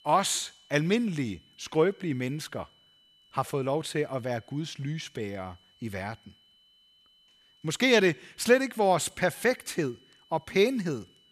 os almindelige, skrøbelige mennesker har fået lov til at være Guds lysbærer i verden. Måske er det slet ikke vores perfekthed og pænhed,